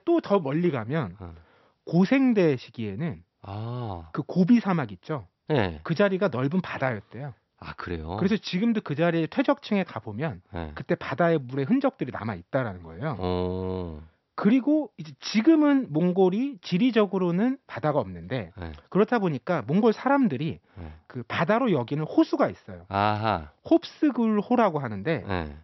멀리 가면, 고생대 시기에는 아. 그 고비 사막 있죠. 네. 그 자리가 넓은 바다였대요. 아 그래요? 그래서 지금도 그 자리에 퇴적층에 가 보면 네. 그때 바다의 물의 흔적들이 남아 있다라는 거예요. 어... 그리고 이제 지금은 몽골이 지리적으로는 바다가 없는데 네. 그렇다 보니까 몽골 사람들이 네. 그 바다로 여기는 호수가 있어요. 아호스굴 호라고 하는데